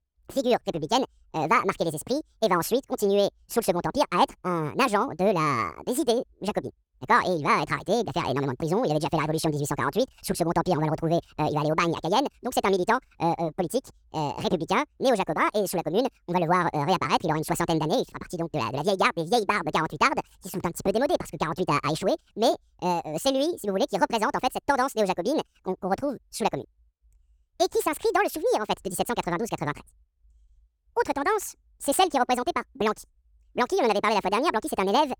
figure républicaine euh, va marquer les esprits et va ensuite continuer sous le Second Empire à être un agent de la des idées jacobines d'accord et il va être arrêté il va faire énormément de prison il avait déjà fait la Révolution de 1848 sous le Second Empire on va le retrouver euh, il va aller au bagne à Cayenne donc c'est un militant euh, euh, politique, euh, républicain, néo-jacobin, et sous la Commune, on va le voir euh, réapparaître, il aura une soixantaine d'années, il fera partie donc de la, de la vieille garde, des vieilles barbes 48 ardes, qui sont un petit peu démodées, parce que 48 a, a échoué, mais euh, c'est lui, si vous voulez, qui représente en fait cette tendance néo-jacobine qu'on, qu'on retrouve sous la Commune. Et qui s'inscrit dans le souvenir, en fait, de 1792-93 autre tendance, c'est celle qui est représentée par Blanqui. Blanqui, on en avait parlé la fois dernière. Blanqui, c'est un élève